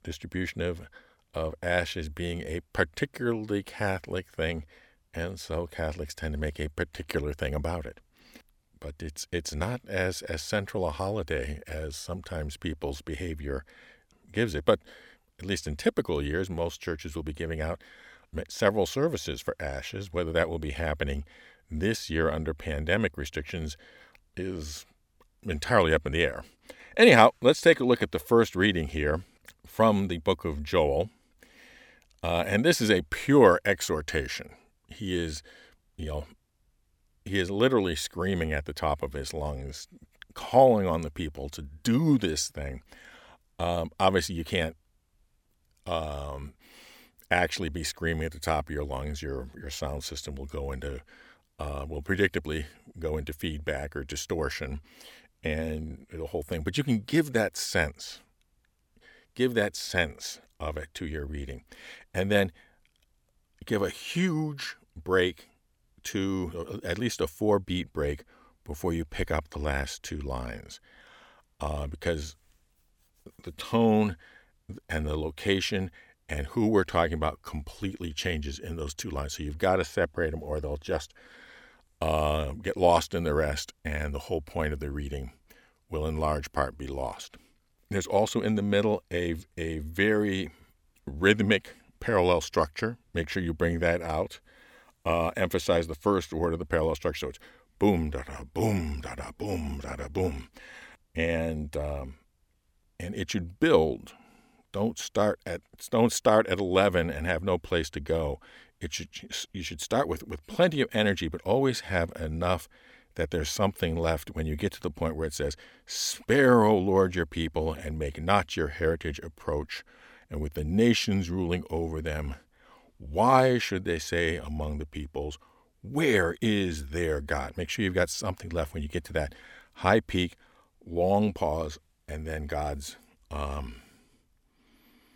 distribution of, of ashes being a particularly Catholic thing, and so Catholics tend to make a particular thing about it. But it's, it's not as, as central a holiday as sometimes people's behavior gives it. But at least in typical years, most churches will be giving out several services for ashes. Whether that will be happening this year under pandemic restrictions is entirely up in the air. Anyhow, let's take a look at the first reading here from the book of Joel. Uh, and this is a pure exhortation. He is, you know, he is literally screaming at the top of his lungs, calling on the people to do this thing. Um, obviously, you can't um, actually be screaming at the top of your lungs. Your, your sound system will go into, uh, will predictably go into feedback or distortion and the whole thing. But you can give that sense, give that sense of it to your reading, and then give a huge break. Two, at least a four beat break before you pick up the last two lines. Uh, because the tone and the location and who we're talking about completely changes in those two lines. So you've got to separate them or they'll just uh, get lost in the rest and the whole point of the reading will in large part be lost. There's also in the middle a, a very rhythmic parallel structure. Make sure you bring that out. Uh, emphasize the first word of the parallel structure. So it's boom da da, boom da da, boom da da, boom, and um, and it should build. Don't start at do start at eleven and have no place to go. It should, you should start with with plenty of energy, but always have enough that there's something left when you get to the point where it says, "Spare, O oh Lord, your people, and make not your heritage approach, and with the nations ruling over them." Why should they say among the peoples, where is their God? Make sure you've got something left when you get to that high peak, long pause, and then God's um,